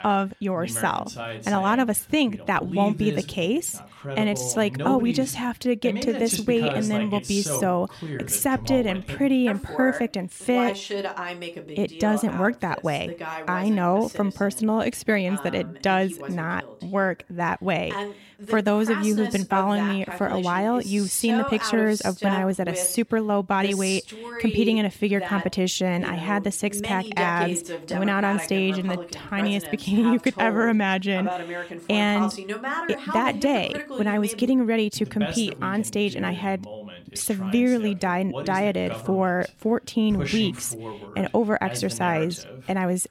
of yourself. And a lot of us think that won't be the case. And it's like, oh, we just have to get to this weight and then we'll be so accepted and pretty and perfect and fit. It doesn't work that way i know from personal experience that it does not work that way for those of you who've been following me for a while you've seen the pictures of when i was at a super low body weight competing in a figure competition i had the six-pack abs i went out on stage in the tiniest bikini you could ever imagine and it, that day when i was getting ready to compete on stage and i had severely di- dieted for 14 weeks and over-exercised and I was